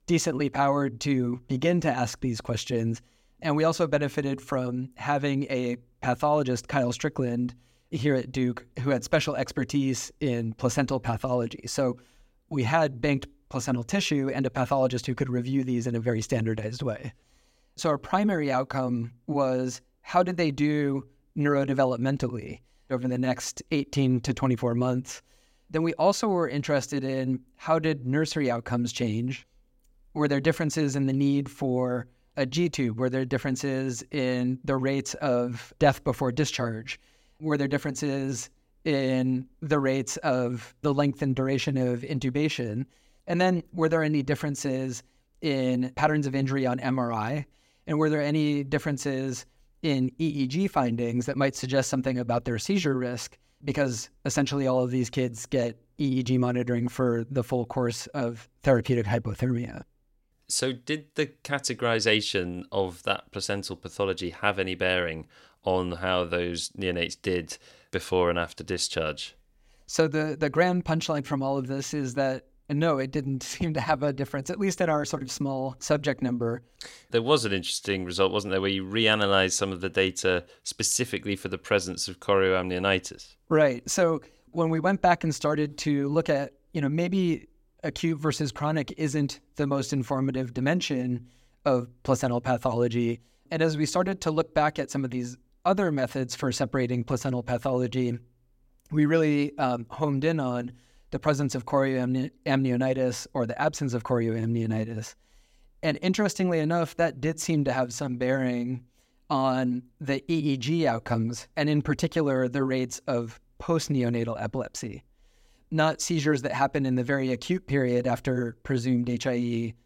decently powered to begin to ask these questions. And we also benefited from having a pathologist, Kyle Strickland, here at Duke, who had special expertise in placental pathology. So we had banked placental tissue and a pathologist who could review these in a very standardized way. So our primary outcome was how did they do neurodevelopmentally over the next 18 to 24 months? Then we also were interested in how did nursery outcomes change? Were there differences in the need for a G tube? Were there differences in the rates of death before discharge? Were there differences in the rates of the length and duration of intubation? And then were there any differences in patterns of injury on MRI? And were there any differences in EEG findings that might suggest something about their seizure risk? because essentially all of these kids get eeg monitoring for the full course of therapeutic hypothermia so did the categorization of that placental pathology have any bearing on how those neonates did before and after discharge so the the grand punchline from all of this is that and no, it didn't seem to have a difference, at least at our sort of small subject number. There was an interesting result, wasn't there, where you reanalyzed some of the data specifically for the presence of chorioamnionitis. Right. So when we went back and started to look at, you know, maybe acute versus chronic isn't the most informative dimension of placental pathology. And as we started to look back at some of these other methods for separating placental pathology, we really um, homed in on. The presence of chorioamnionitis or the absence of chorioamnionitis. And interestingly enough, that did seem to have some bearing on the EEG outcomes, and in particular, the rates of post neonatal epilepsy. Not seizures that happen in the very acute period after presumed HIE